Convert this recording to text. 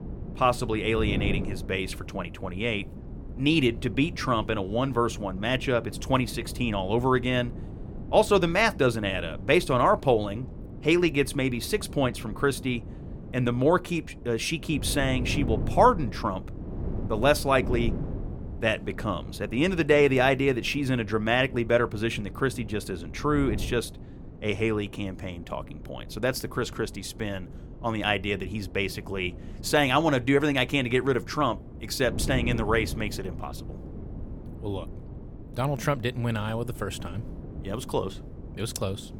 possibly alienating his base for 2028 needed to beat Trump in a 1 versus 1 matchup. It's 2016 all over again. Also, the math doesn't add up. Based on our polling, Haley gets maybe 6 points from Christie and the more keep uh, she keeps saying she will pardon Trump, the less likely That becomes. At the end of the day, the idea that she's in a dramatically better position than Christie just isn't true. It's just a Haley campaign talking point. So that's the Chris Christie spin on the idea that he's basically saying, I want to do everything I can to get rid of Trump, except staying in the race makes it impossible. Well, look, Donald Trump didn't win Iowa the first time. Yeah, it was close. It was close,